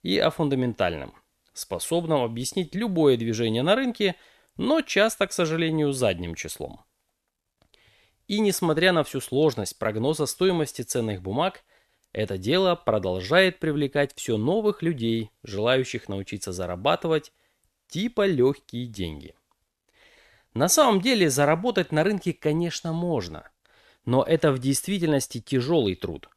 и о фундаментальном, способном объяснить любое движение на рынке, но часто, к сожалению, задним числом. И несмотря на всю сложность прогноза стоимости ценных бумаг, это дело продолжает привлекать все новых людей, желающих научиться зарабатывать, типа легкие деньги. На самом деле заработать на рынке, конечно, можно, но это в действительности тяжелый труд.